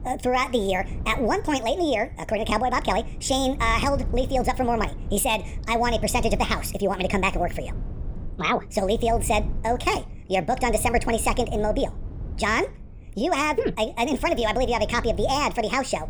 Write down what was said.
uh, throughout the year. At one point late in the year, according to Cowboy Bob Kelly, Shane uh, held Lee Fields up for more money. He said, I want a percentage of the house if you want me to come back and work for you. Wow. So Lee Fields said, Okay, you're booked on December 22nd in Mobile. John? You have hmm. a, a in front of you. I believe you have a copy of the ad for the house show